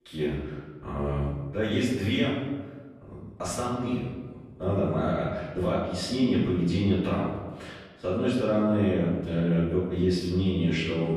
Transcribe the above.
да, есть две основные да, два объяснения поведения Трампа. С одной стороны есть мнение, что он